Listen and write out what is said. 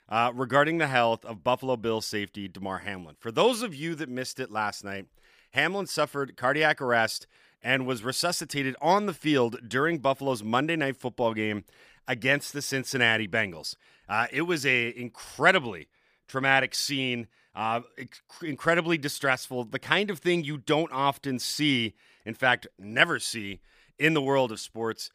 Uh, regarding the health of Buffalo Bills safety, DeMar Hamlin. For those of you that missed it last night, Hamlin suffered cardiac arrest and was resuscitated on the field during Buffalo's Monday night football game against the Cincinnati Bengals. Uh, it was an incredibly traumatic scene, uh, inc- incredibly distressful, the kind of thing you don't often see, in fact, never see in the world of sports.